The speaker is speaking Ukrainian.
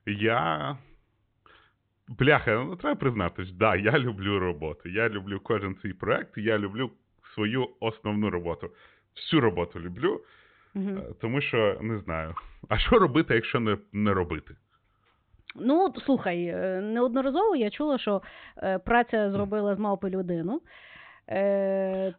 Я. Бляха, ну треба признати. Що, да, я люблю роботу. Я люблю кожен цей проект, я люблю свою основну роботу. Всю роботу люблю, угу. тому що не знаю, а що робити, якщо не, не робити. Ну, слухай, неодноразово я чула, що е, праця зробила з мавпи людину. Е,